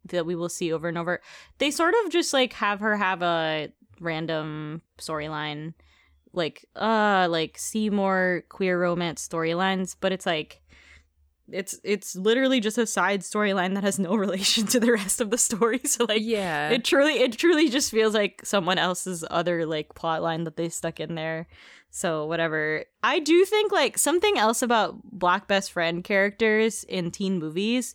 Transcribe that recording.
that we will see over and over they sort of just like have her have a random storyline like uh like see more queer romance storylines but it's like it's it's literally just a side storyline that has no relation to the rest of the story. So like yeah. it truly it truly just feels like someone else's other like plot line that they stuck in there. So whatever. I do think like something else about black best friend characters in teen movies